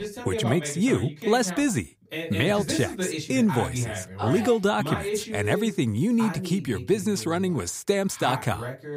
which makes you less busy. Mail checks, invoices, legal documents, and everything you need to keep your business running with stamps.com.